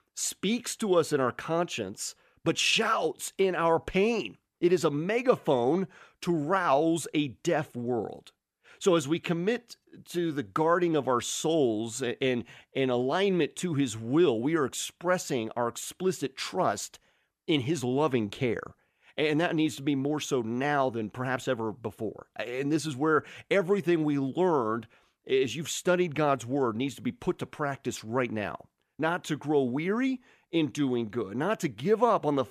speaks to us in our conscience, but shouts in our pain. it is a megaphone to rouse a deaf world. so as we commit to the guarding of our souls and, and alignment to his will, we are expressing our explicit trust, in his loving care. And that needs to be more so now than perhaps ever before. And this is where everything we learned as you've studied God's word needs to be put to practice right now. Not to grow weary in doing good, not to give up on the